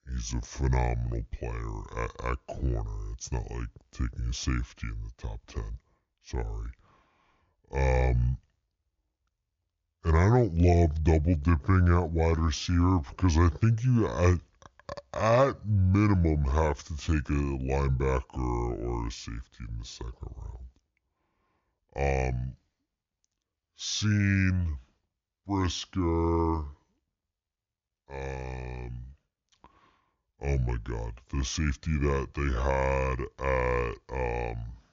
he's a phenomenal player at, at corner. It's not like taking a safety in the top 10. Sorry. Um, and I don't love double dipping at wide receiver because I think you, at, at minimum, have to take a linebacker or a safety in the second round. Um, Seen Brisker. um, Oh, my God. The safety that they had at. Um,